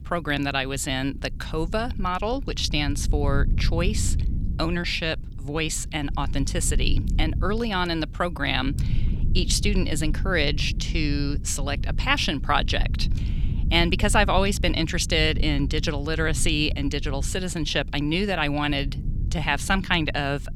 program that I was in the COVA model, which stands for Choice. Ownership, voice, and authenticity. And early on in the program, each student is encouraged to select a passion project. And because I've always been interested in digital literacy and digital citizenship, I knew that I wanted to have some kind of